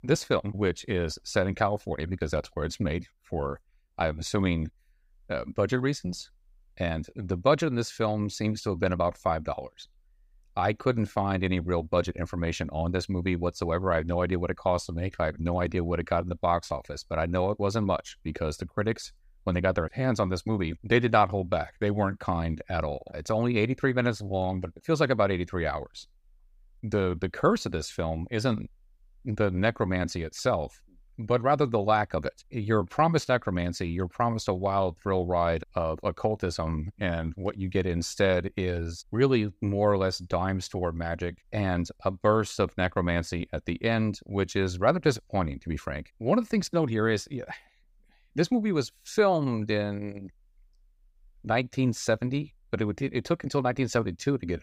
this film, which is set in California, because that's where it's made for, I'm assuming, uh, budget reasons, and the budget in this film seems to have been about $5 i couldn't find any real budget information on this movie whatsoever i have no idea what it cost to make i have no idea what it got in the box office but i know it wasn't much because the critics when they got their hands on this movie they did not hold back they weren't kind at all it's only 83 minutes long but it feels like about 83 hours the the curse of this film isn't the necromancy itself but rather the lack of it. You're promised necromancy, you're promised a wild thrill ride of occultism, and what you get instead is really more or less dime store magic and a burst of necromancy at the end, which is rather disappointing, to be frank. One of the things to note here is yeah, this movie was filmed in 1970, but it, would, it took until 1972 to get